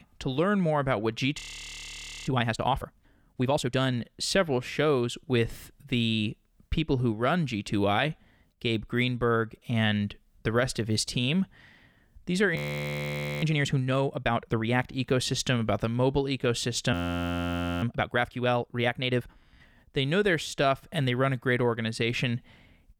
to learn more about what g2i has to offer we've also done several shows with the people who run g2i gabe greenberg and the rest of his team these are engineers who know about the react ecosystem about the mobile ecosystem about graphql react native they know their stuff and they run a great organization.